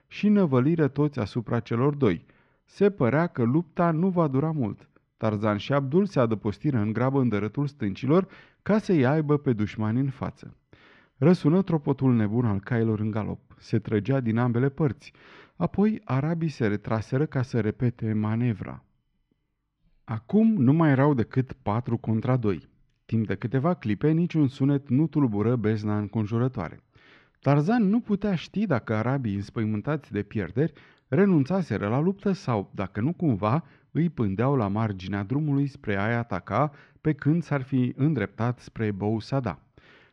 și năvăliră toți asupra celor doi. Se părea că lupta nu va dura mult. Tarzan și Abdul se adăpostiră în grabă în dărătul stâncilor ca să-i aibă pe dușmani în față. Răsună tropotul nebun al cailor în galop, se trăgea din ambele părți, apoi arabii se retraseră ca să repete manevra. Acum nu mai erau decât patru contra doi. Timp de câteva clipe, niciun sunet nu tulbură bezna înconjurătoare. Tarzan nu putea ști dacă arabii înspăimântați de pierderi renunțaseră la luptă sau, dacă nu cumva, îi pândeau la marginea drumului spre a-i ataca pe când s-ar fi îndreptat spre Bousada.